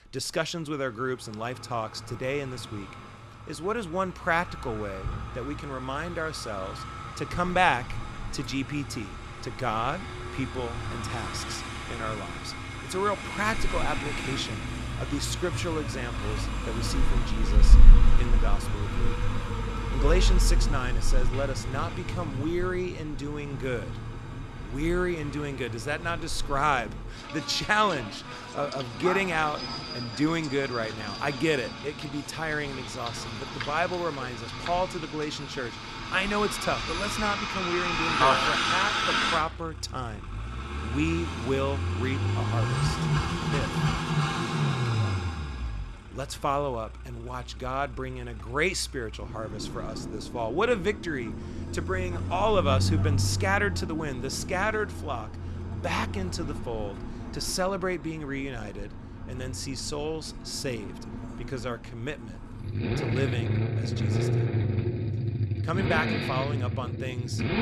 discussions with our groups and life talks today and this week is what is one practical way that we can remind ourselves to come back to GPT, to God, people, and tasks in our lives? It's a real practical application of these scriptural examples that we see from Jesus in the Gospel of Luke. In Galatians 6 9, it says, Let us not become weary in doing good weary and doing good does that not describe the challenge of getting out and doing good right now i get it it can be tiring and exhausting but the bible reminds us paul to the galatian church i know it's tough but let's not become weary in doing good for at the proper time we will reap a harvest if we do not give up Let's follow up and watch God bring in a great spiritual harvest for us this fall. What a victory to bring all of us who've been scattered to the wind, the scattered flock, back into the fold to celebrate being reunited and then see souls saved because our commitment to living as Jesus did. Coming back and following up on things